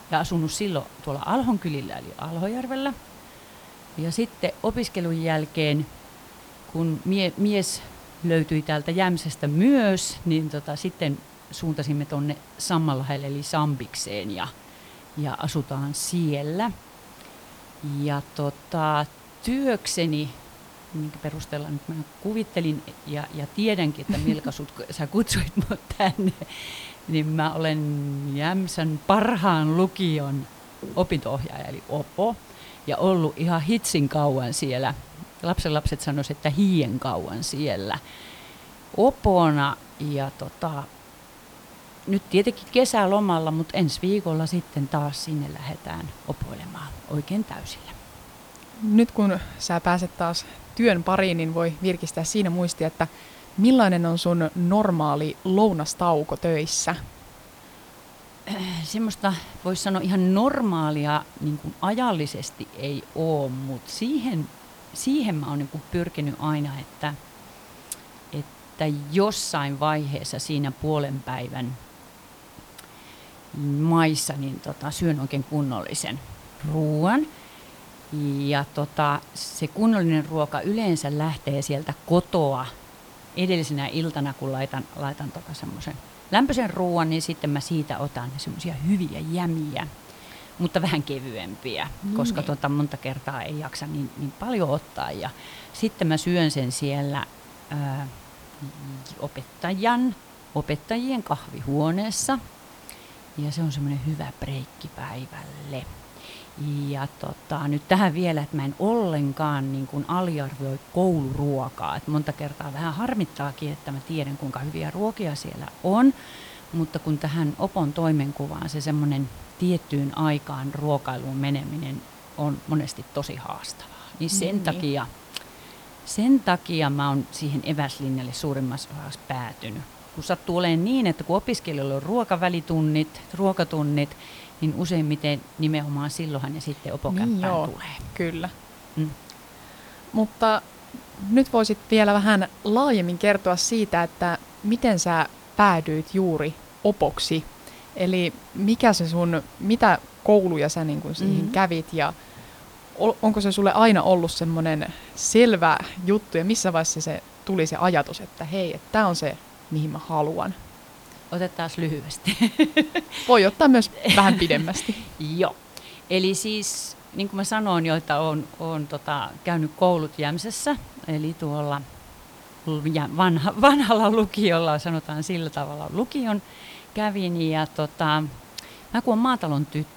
ja asunut silloin tuolla Alhonkylillä eli Alhojärvellä. Ja sitten opiskelun jälkeen kun mie- mies löytyi täältä Jämsestä myös, niin tota, sitten suuntasimme tuonne Sammalahelle eli Sambikseen ja, ja, asutaan siellä. Ja tota, työkseni, minkä perusteella nyt mä kuvittelin ja, ja tiedänkin, että Milka, sut, kun sä kutsuit mut tänne, niin mä olen Jämsän parhaan lukion opinto eli OPO, ja ollut ihan hitsin kauan siellä lapsen lapset sanoisivat, että hien kauan siellä opona. Ja tota, nyt tietenkin kesälomalla, mutta ensi viikolla sitten taas sinne lähdetään opoilemaan oikein täysillä. Nyt kun sä pääset taas työn pariin, niin voi virkistää siinä muistia, että millainen on sun normaali lounastauko töissä? Semmoista voisi sanoa ihan normaalia niin ajallisesti ei ole, mutta siihen Siihen mä olen niinku pyrkinyt aina, että, että jossain vaiheessa siinä puolen päivän maissa niin tota, syön oikein kunnollisen ruoan. Tota, se kunnollinen ruoka yleensä lähtee sieltä kotoa edellisenä iltana, kun laitan, laitan tota lämpöisen ruoan, niin sitten mä siitä otan hyviä jämiä mutta vähän kevyempiä, koska tuota monta kertaa ei jaksa niin, niin paljon ottaa. ja Sitten mä syön sen siellä ää, opettajan, opettajien kahvihuoneessa, ja se on semmoinen hyvä preikki päivälle. Ja tota, nyt tähän vielä, että mä en ollenkaan niin kuin aliarvioi kouluruokaa. Että monta kertaa vähän harmittaakin, että mä tiedän kuinka hyviä ruokia siellä on, mutta kun tähän opon toimenkuvaan se semmoinen, tiettyyn aikaan ruokailuun meneminen on monesti tosi haastavaa. Niin sen, niin. Takia, sen takia mä oon siihen eväslinjalle suurimmassa osassa päätynyt. Kun sattuu olemaan niin, että kun opiskelijoilla on ruokavälitunnit, ruokatunnit, niin useimmiten nimenomaan silloinhan ne sitten opokäppään niin tulee. kyllä. Mm. Mutta nyt voisit vielä vähän laajemmin kertoa siitä, että miten sä päädyit juuri opoksi Eli mikä se sun, mitä kouluja sä niin kuin siihen mm-hmm. kävit ja onko se sulle aina ollut semmoinen selvä juttu ja missä vaiheessa se tuli se ajatus, että hei, että tämä on se, mihin mä haluan. Otetaan lyhyesti. Voi ottaa myös vähän pidemmästi. Joo. Eli siis, niin kuin mä sanoin, joita on, on tota, käynyt koulut jäämisessä, eli tuolla vanha, vanhalla lukiolla, sanotaan sillä tavalla, lukion kävin. Ja tota, mä kun olen maatalon